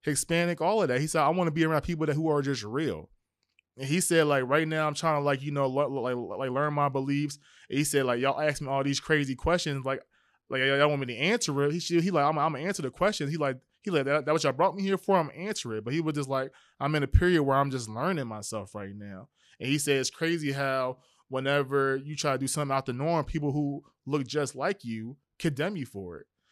Hispanic, all of that. He said, I want to be around people that who are just real. And He said, "Like right now, I'm trying to like you know like like learn my beliefs." And he said, "Like y'all ask me all these crazy questions, like like y'all want me to answer it." He he like, "I'm, I'm gonna answer the questions." He like, he like that that what y'all brought me here for. I'm going to answer it, but he was just like, "I'm in a period where I'm just learning myself right now." And he said, "It's crazy how whenever you try to do something out the norm, people who look just like you condemn you for it."